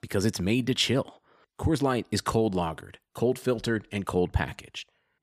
because it's made to chill. Coors Light is cold lagered, cold filtered, and cold packaged.